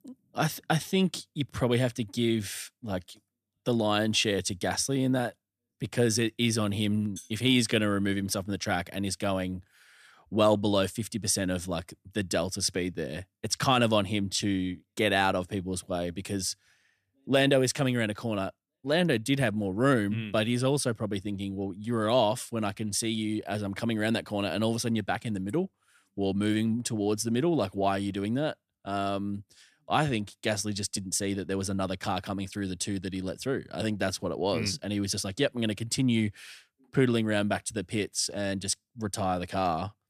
i th- i think you probably have to give like the lion's share to gasly in that because it is on him if he is going to remove himself from the track and is going well below 50% of like the delta speed there it's kind of on him to get out of people's way because lando is coming around a corner Lando did have more room, mm. but he's also probably thinking, well, you're off when I can see you as I'm coming around that corner and all of a sudden you're back in the middle or moving towards the middle. Like, why are you doing that? Um, I think Gasly just didn't see that there was another car coming through the two that he let through. I think that's what it was. Mm. And he was just like, yep, I'm going to continue poodling around back to the pits and just retire the car.